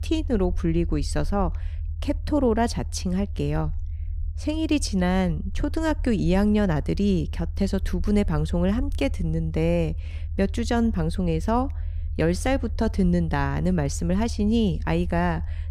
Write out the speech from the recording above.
불리고 있어서 캡토로라 자칭할게요. 생일이 지난 초등학교 2학년 아들이 곁에서 두 분의 방송을 함께 듣는데 몇주전 방송에서 10살부터 듣는다는 말씀을 하시니 아이가